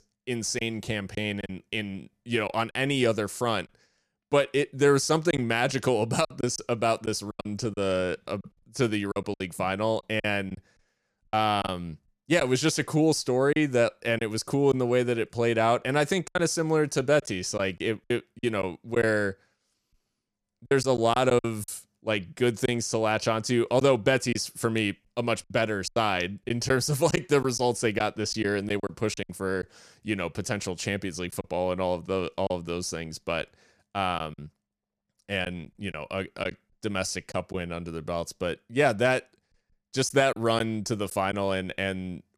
insane campaign in in you know on any other front but it there was something magical about this about this run to the uh, to the Europa League final and um, yeah it was just a cool story that and it was cool in the way that it played out and i think kind of similar to betis like it, it you know where there's a lot of like good things to latch onto although betis for me a much better side in terms of like the results they got this year and they were pushing for you know potential Champions League football and all of the, all of those things but um, and you know, a, a domestic cup win under their belts, but yeah, that just that run to the final and and